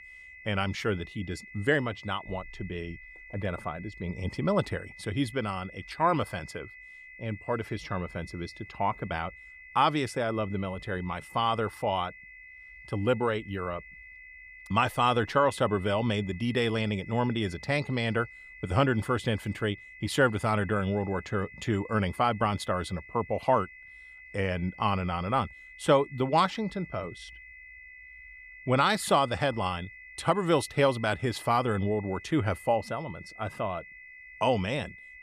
and I'm sure that he does very much not want to be identified as being anti-military. So he's been on a charm offensive, and part of his charm offensive is to talk about, obviously I love the military my father fought to liberate Europe. My father Charles Tuberville made the D-Day landing at Normandy as a tank commander with the 101st Infantry. He served with honor during World War II earning five bronze stars and a purple heart and on and on and on. So the Washington Post when I saw the headline Tuberville's tales about his father in World War II have false elements. I thought, "Oh man,